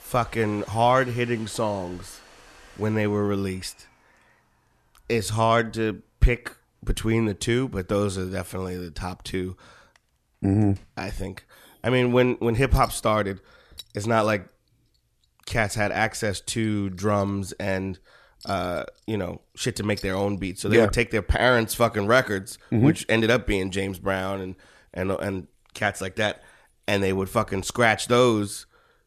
fucking hard-hitting songs when they were released. It's hard to. Pick between the two, but those are definitely the top two. Mm-hmm. I think. I mean, when when hip hop started, it's not like cats had access to drums and uh, you know shit to make their own beats. So they yeah. would take their parents' fucking records, mm-hmm. which ended up being James Brown and, and and cats like that, and they would fucking scratch those